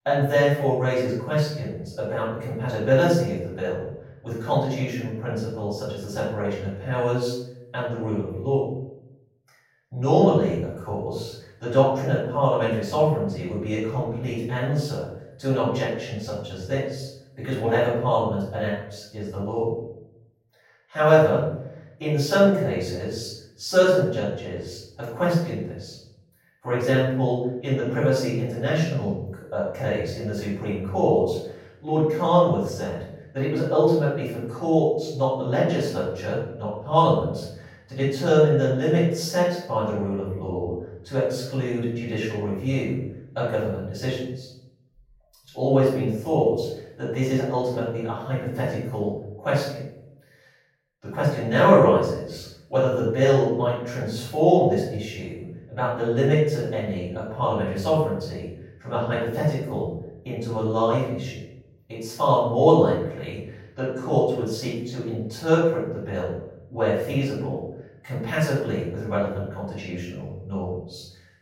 and therefore raises questions about the compatibility of the bill with constitutional principles such as the separation of powers and the rule of law. Normally, of course, the doctrine of parliamentary sovereignty would be a complete answer to an objection such as this, because whatever parliament enacts is the law. However, in some cases, Certain judges have questioned this. For example, in the Privacy International uh, case in the Supreme Court, Lord Carnworth said that it was ultimately for courts, not the legislature, not Parliament, to determine the limits set by the rule of law to exclude judicial review of government decisions. It's always been thought that this is ultimately a hypothetical question. The question now arises whether the bill might transform this issue about the limits of any of parliamentary sovereignty from a hypothetical into a live issue. It's far more likely that courts would seek to interpret the bill where feasible, compatibly with relevant constitutional norms.